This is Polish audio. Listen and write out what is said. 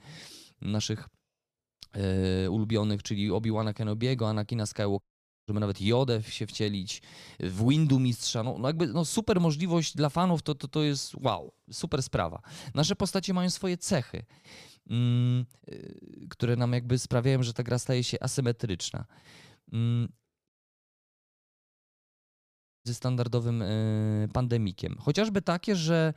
naszych, ulubionych, czyli Obi-Wana Kenobi'ego, Anakina Skywalkera, możemy nawet Jodę się wcielić w Windu Mistrza, no, no jakby no super możliwość dla fanów, to, to to jest wow, super sprawa. Nasze postacie mają swoje cechy, które nam jakby sprawiają, że ta gra staje się asymetryczna. pomiędzy standardowym pandemikiem? Chociażby takie, że